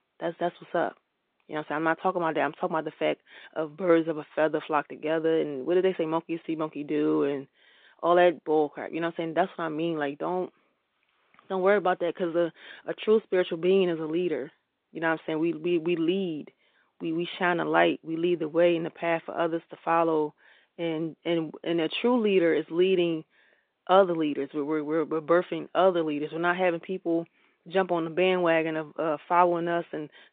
That's that's what's up. You know what I'm saying? I'm not talking about that. I'm talking about the fact of birds of a feather flock together. And what did they say? Monkey see, monkey do, and all that bull crap. You know what I'm saying? That's what I mean. Like, don't don't worry about that because a a true spiritual being is a leader. You know what I'm saying? We, we we lead. We we shine a light. We lead the way and the path for others to follow. And and and a true leader is leading other leaders. We're, we're, we're birthing other leaders. We're not having people jump on the bandwagon of uh, following us and